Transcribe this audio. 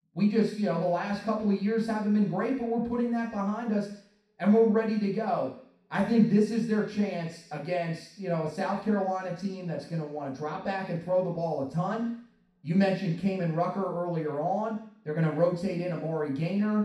we just, you know, the last couple of years haven't been great, but we're putting that behind us and we're ready to go. I think this is their chance against, you know, a South Carolina team that's going to want to drop back and throw the ball a ton. You mentioned Kamen Rucker earlier on. They're going to rotate in Amari Gaynor